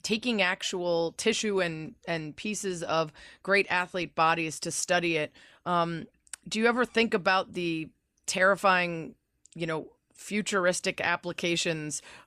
taking actual tissue and, and pieces of great athlete bodies to study it. Um, do you ever think about the terrifying, you know, futuristic applications